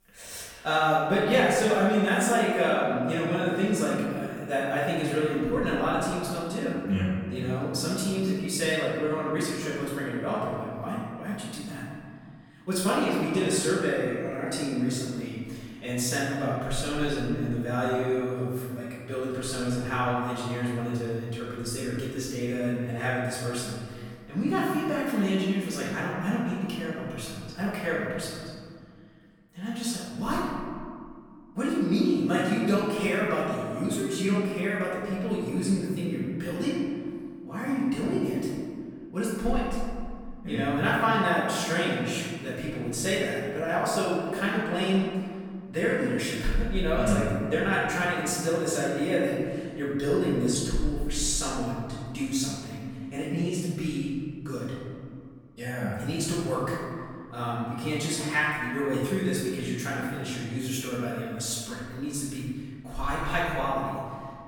um, but yeah, so I mean, that's like, um, you know, one of the things like, uh, that I think is really important, a lot of teams don't do. Yeah. You know, some teams, if you say, like, we're going on a research trip, let's bring a developer, they're like, why? Why would you do that? What's funny is we did a survey on our team recently, and sent about personas and, and the value of like building personas and how engineers wanted to interpret this data or get this data and, and have it disperse them. And we got feedback from the engineers was like, I don't, I don't need to care about personas. I don't care about personas. And I'm just like, what? What do you mean? Like you don't care about the users? You don't care about the people using the thing you're building? Why are you doing it? What is the point? You know, and I find that strange that people would say that, but I also kind of blame their leadership. you know, it's mm. like they're not trying to instill this idea that you're building this tool for someone to do something and it needs to be good. Yeah. It needs to work. Um, you can't just hack the, your way through this because you're trying to finish your user story by the end of the sprint. It needs to be quite high quality,